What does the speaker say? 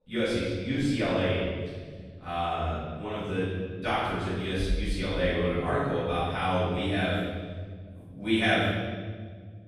USC, UCLA. Uh, one of the doctors at US, UCLA wrote an article about how we have we have